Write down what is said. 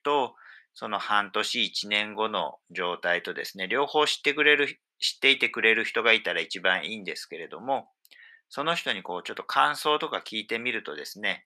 と、その半年一年後の状態とですね、両方知ってくれる、知っていてくれる人がいたら一番いいんですけれども、その人にこうちょっと感想とか聞いてみるとですね